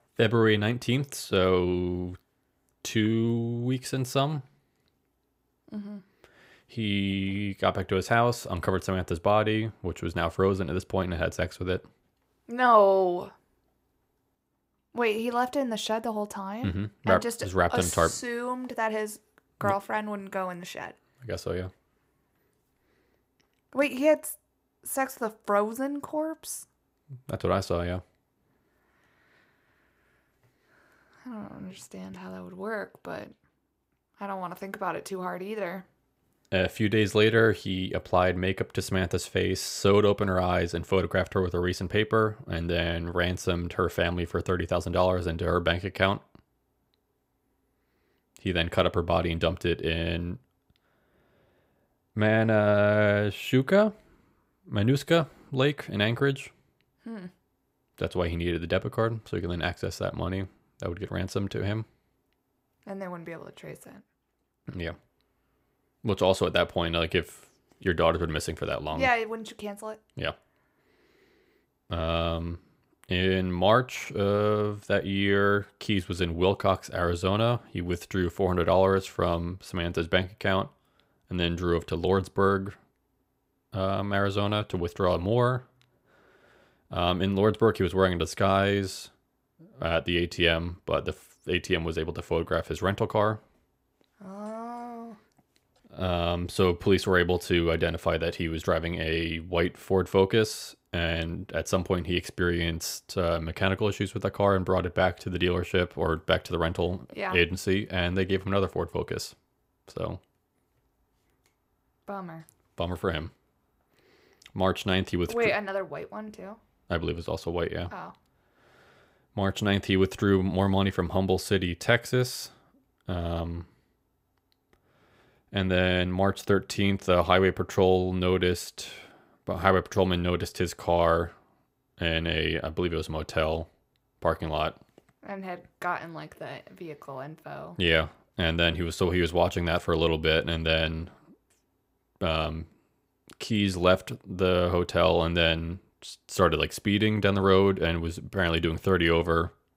February 19th, so two weeks and some. Mm-hmm. He got back to his house, uncovered Samantha's body, which was now frozen at this point, and had sex with it. No. Wait, he left it in the shed the whole time. Mm-hmm. And Wrap, just just assumed in that his girlfriend wouldn't go in the shed. I guess so, yeah. Wait, he had sex with a frozen corpse. That's what I saw. Yeah, I don't understand how that would work, but I don't want to think about it too hard either. A few days later, he applied makeup to Samantha's face, sewed open her eyes, and photographed her with a recent paper, and then ransomed her family for $30,000 into her bank account. He then cut up her body and dumped it in Manishuka? Manuska Lake in Anchorage. Hmm. That's why he needed the debit card so he could then access that money that would get ransomed to him. And they wouldn't be able to trace it. Yeah. Which also at that point, like if your daughter's been missing for that long, yeah, wouldn't you cancel it? Yeah. Um, in March of that year, Keys was in Wilcox, Arizona. He withdrew four hundred dollars from Samantha's bank account, and then drove to Lordsburg, um, Arizona, to withdraw more. Um, in Lordsburg, he was wearing a disguise at the ATM, but the f- ATM was able to photograph his rental car. Um. Um so police were able to identify that he was driving a white Ford Focus and at some point he experienced uh, mechanical issues with that car and brought it back to the dealership or back to the rental yeah. agency and they gave him another Ford Focus. So Bummer. Bummer for him. March 9th he withdrew Wait, another white one too? I believe it was also white, yeah. Oh. March 9th he withdrew more money from Humble City, Texas. Um and then March 13th, a highway patrol noticed, a highway patrolman noticed his car in a, I believe it was a motel parking lot. And had gotten, like, the vehicle info. Yeah, and then he was, so he was watching that for a little bit. And then um, Keys left the hotel and then started, like, speeding down the road and was apparently doing 30 over